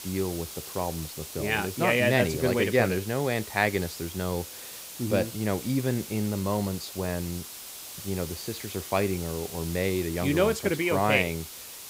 deal with the problems in the film. Yeah. There's not yeah, yeah, many, that's a good like, way again, there's no antagonist. There's no, mm-hmm. but you know, even in the moments when, you know, the sisters are fighting or, or May, the young ones are crying. You know it's going to be crying, okay.